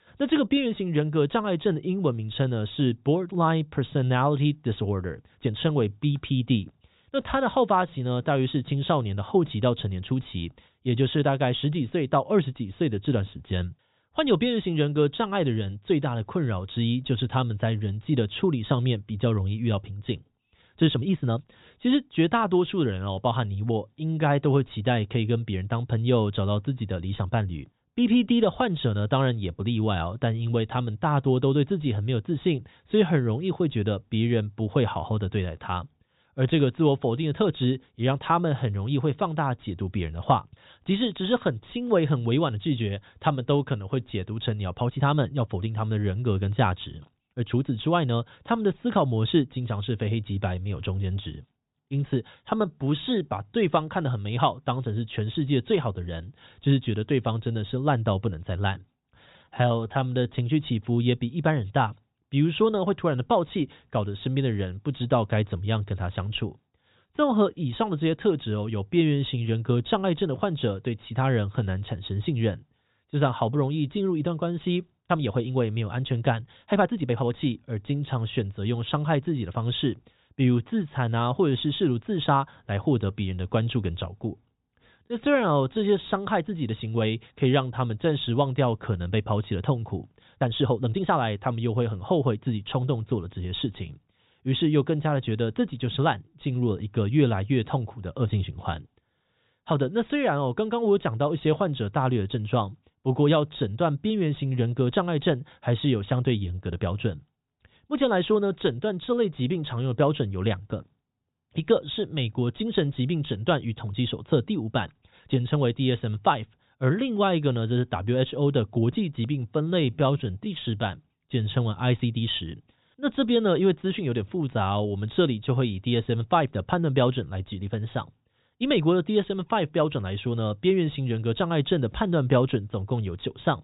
那这个边缘型人格障碍症的英文名称呢是 Borderline Personality Disorder，简称为 BPD。那它的好发期呢，大约是青少年的后期到成年初期，也就是大概十几岁到二十几岁的这段时间。患有边缘型人格障碍的人最大的困扰之一，就是他们在人际的处理上面比较容易遇到瓶颈。这是什么意思呢？其实绝大多数的人哦，包含你我，应该都会期待可以跟别人当朋友，找到自己的理想伴侣。BPD 的患者呢，当然也不例外哦。但因为他们大多都对自己很没有自信，所以很容易会觉得别人不会好好的对待他。而这个自我否定的特质，也让他们很容易会放大解读别人的话，即使只是很轻微、很委婉的拒绝，他们都可能会解读成你要抛弃他们，要否定他们的人格跟价值。而除此之外呢，他们的思考模式经常是非黑即白，没有中间值。因此，他们不是把对方看得很美好，当成是全世界最好的人，就是觉得对方真的是烂到不能再烂。还有，他们的情绪起伏也比一般人大。比如说呢，会突然的暴气，搞得身边的人不知道该怎么样跟他相处。综合以上的这些特质哦，有边缘型人格障碍症的患者对其他人很难产生信任。就算好不容易进入一段关系，他们也会因为没有安全感，害怕自己被抛弃，而经常选择用伤害自己的方式。比如自残啊，或者是试图自杀来获得别人的关注跟照顾。那虽然哦，这些伤害自己的行为可以让他们暂时忘掉可能被抛弃的痛苦，但事后冷静下来，他们又会很后悔自己冲动做了这些事情，于是又更加的觉得自己就是烂，进入了一个越来越痛苦的恶性循环。好的，那虽然哦，刚刚我有讲到一些患者大略的症状，不过要诊断边缘型人格障碍症，还是有相对严格的标准。目前来说呢，诊断这类疾病常用的标准有两个，一个是美国精神疾病诊断与统计手册第五版，简称为 DSM-5；而另外一个呢，就是 WHO 的国际疾病分类标准第十版，简称为 ICD-10。那这边呢，因为资讯有点复杂、哦，我们这里就会以 DSM-5 的判断标准来举例分享。以美国的 DSM-5 标准来说呢，边缘型人格障碍症的判断标准总共有九项